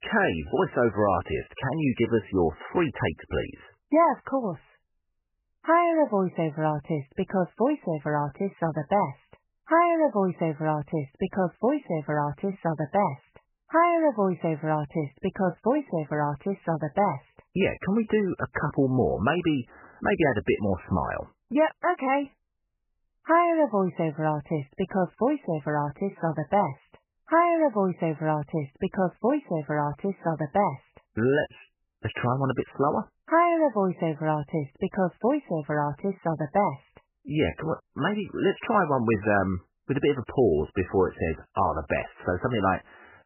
voiceover artist, can you give us your three takes, please? Yeah, of course. Hire a voiceover artist because voiceover artists are the best hire a voiceover artist because voiceover artists are the best hire a voiceover artist because voiceover artists are the best yeah can we do a couple more maybe maybe add a bit more smile yeah okay hire a voiceover artist because voiceover artists are the best hire a voiceover artist because voiceover artists are the best let's let's try one a bit slower hire a voiceover artist because voiceover artists are the best yeah, come on, Maybe let's try one with um with a bit of a pause before it says are the best. So something like